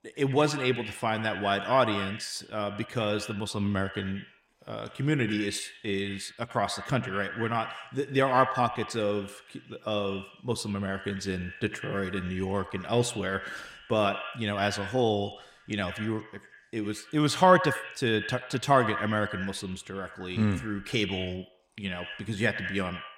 it wasn't able to find that wide audience uh, because the muslim american uh, community is is across the country, right? We're not. Th- there are pockets of of Muslim Americans in Detroit and New York and elsewhere, but you know, as a whole, you know, if you were, if it was, it was hard to to tar- to target American Muslims directly mm. through cable, you know, because you had to be on